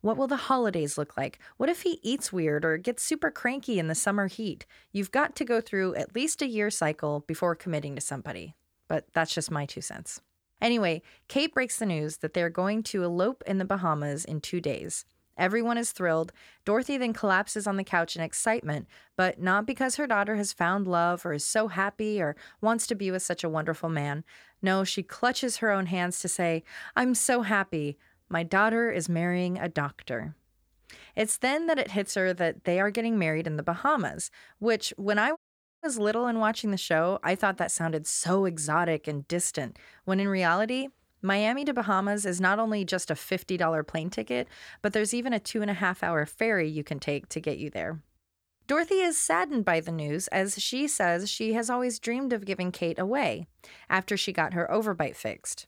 What will the holidays look like? What if he eats weird or gets super cranky in the summer heat? You've got to go through at least a year cycle before committing to somebody. But that's just my two cents. Anyway, Kate breaks the news that they're going to elope in the Bahamas in two days. Everyone is thrilled. Dorothy then collapses on the couch in excitement, but not because her daughter has found love or is so happy or wants to be with such a wonderful man. No, she clutches her own hands to say, I'm so happy. My daughter is marrying a doctor. It's then that it hits her that they are getting married in the Bahamas, which, when I was little and watching the show, I thought that sounded so exotic and distant, when in reality, miami to bahamas is not only just a fifty dollar plane ticket but there's even a two and a half hour ferry you can take to get you there. dorothy is saddened by the news as she says she has always dreamed of giving kate away after she got her overbite fixed